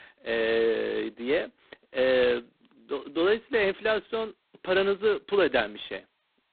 e, diye. E, do, dolayısıyla enflasyon paranızı pul eden bir şey.